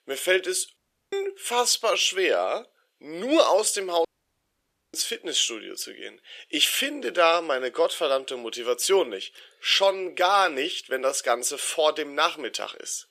mir fällt es unfassbar schwer, nur aus dem Haus ins Fitnessstudio zu gehen. Ich finde da meine gottverdammte Motivation nicht. Schon gar nicht, wenn das Ganze vor dem Nachmittag ist.